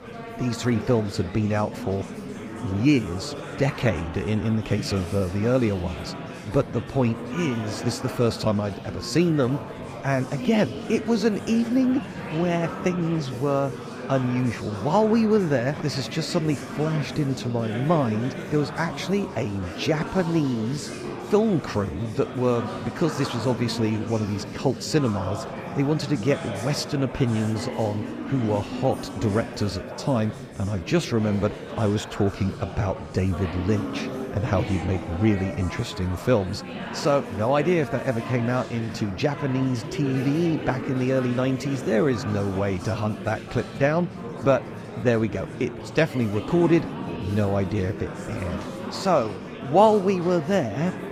these three films had been out for years decade in in the case of uh, the earlier ones but the point is this is the first time I'd ever seen them and again it was an evening where things were unusual while we were there this has just suddenly flashed into my mind there was actually a Japanese film crew that were, because this was obviously one of these cult cinemas, they wanted to get western opinions on who were hot directors at the time. and i just remembered i was talking about david lynch and how he'd made really interesting films. so no idea if that ever came out into japanese tv. back in the early 90s, there is no way to hunt that clip down. but there we go. it's definitely recorded. i have no idea if it aired. so while we were there,